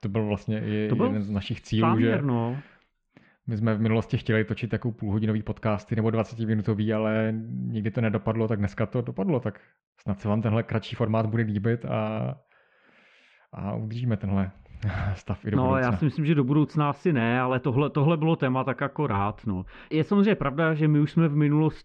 to byl vlastně i to byl jeden z našich cílů, sáměrno. že my jsme v minulosti chtěli točit takou půlhodinový podcasty nebo 20 minutový, ale nikdy to nedopadlo, tak dneska to dopadlo, tak snad se vám tenhle kratší formát bude líbit a, a, udržíme tenhle stav i do No budoucna. já si myslím, že do budoucna asi ne, ale tohle, tohle bylo téma tak jako rád. No. Je samozřejmě pravda, že my už jsme v